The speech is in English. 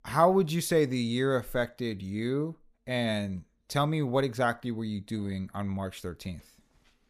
how would you say the year affected you and tell me what exactly were you doing on march 13th